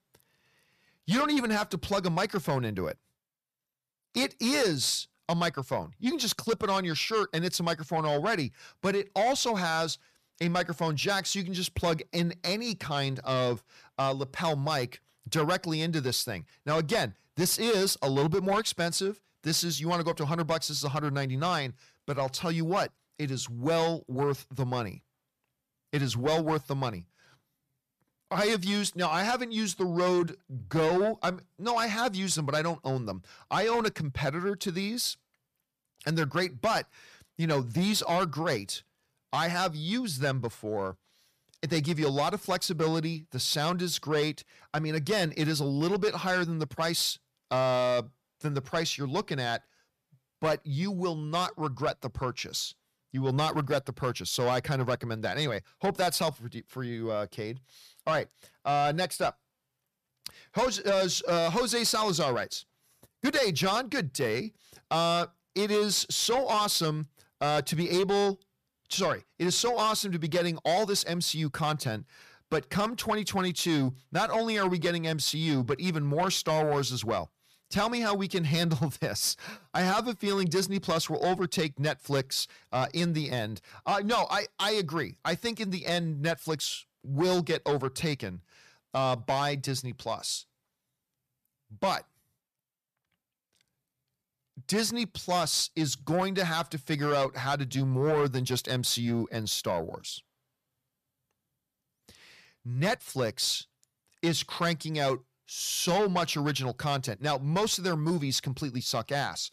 you don't even have to plug a microphone into it it is a microphone you can just clip it on your shirt and it's a microphone already but it also has a microphone jack so you can just plug in any kind of uh, lapel mic directly into this thing now again this is a little bit more expensive this is you want to go up to 100 bucks this is 199 but i'll tell you what it is well worth the money it is well worth the money i have used now i haven't used the road go i'm no i have used them but i don't own them i own a competitor to these and they're great but you know these are great i have used them before they give you a lot of flexibility. The sound is great. I mean, again, it is a little bit higher than the price uh, than the price you're looking at, but you will not regret the purchase. You will not regret the purchase. So I kind of recommend that anyway. Hope that's helpful for you, uh, Cade. All right. Uh, next up, Jose, uh, uh, Jose Salazar writes. Good day, John. Good day. Uh, it is so awesome uh, to be able. to, Sorry, it is so awesome to be getting all this MCU content, but come 2022, not only are we getting MCU, but even more Star Wars as well. Tell me how we can handle this. I have a feeling Disney Plus will overtake Netflix uh, in the end. Uh, no, I, I agree. I think in the end, Netflix will get overtaken uh, by Disney Plus. But. Disney Plus is going to have to figure out how to do more than just MCU and Star Wars. Netflix is cranking out so much original content. Now, most of their movies completely suck ass,